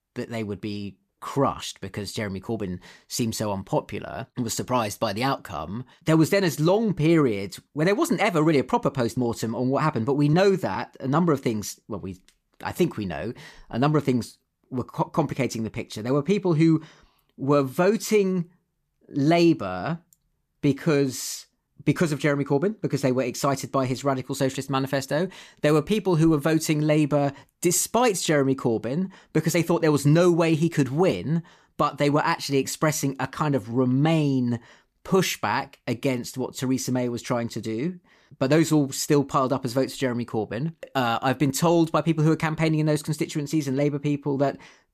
that they would be crushed because jeremy corbyn seemed so unpopular and was surprised by the outcome there was then this long period where there wasn't ever really a proper post-mortem on what happened but we know that a number of things well we i think we know a number of things were co- complicating the picture there were people who were voting labor because because of Jeremy Corbyn because they were excited by his radical socialist manifesto there were people who were voting labor despite Jeremy Corbyn because they thought there was no way he could win but they were actually expressing a kind of remain Pushback against what Theresa May was trying to do, but those all still piled up as votes for Jeremy Corbyn. Uh, I've been told by people who are campaigning in those constituencies and Labour people that